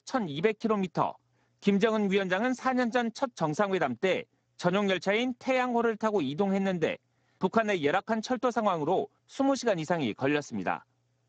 1200km. 김정은 위원장은 4년 전첫 정상회담 때 전용 열차인 태양호를 타고 이동했는데 북한의 열악한 철도 상황으로 20시간 이상이 걸렸습니다.